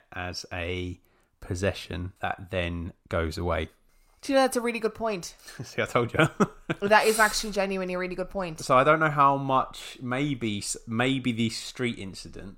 as a possession that then goes away. Do you know that's a really good point see i told you that is actually genuinely a really good point so i don't know how much maybe maybe the street incident